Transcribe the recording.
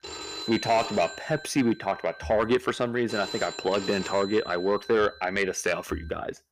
We talked about Pepsi. We talked about Target for some reason. I think I plugged in Target. I worked there. I made a sale for you guys.